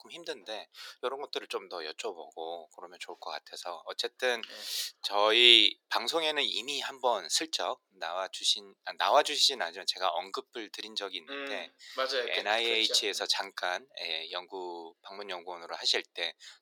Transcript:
힘든데 이런 것들을 좀더 여쭤보고 그러면 좋을 것 같아서 어쨌든 저희 방송에는 이미 한번 슬쩍 나와 주신 아, 나와 주시지는 않지만 제가 언급을 드린 적이 있는데 음, NIH에서 그렇잖아요. 잠깐 예, 연구 방문 연구원으로 하실 때